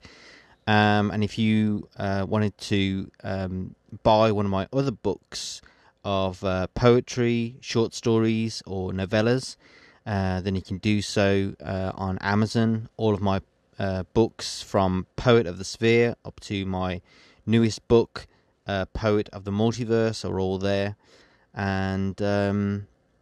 Um, and if you uh, wanted to um, buy one of my other books of uh, poetry, short stories, or novellas, uh, then you can do so uh, on Amazon. All of my uh, books, from Poet of the Sphere up to my newest book, uh, Poet of the Multiverse, are all there. And